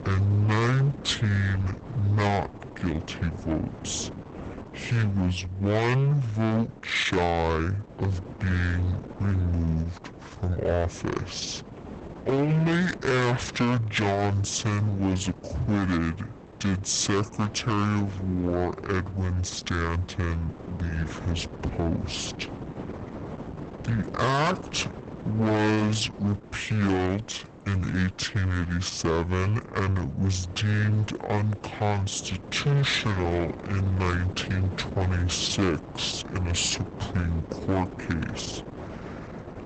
and 19 not guilty votes. He was one vote shy of being removed from office. Only after Johnson was acquitted did Secretary of War Edwin Stanton leave his post. The act was repealed in 1887 and it was deemed unconstitutional in 1926 in a Supreme Court case.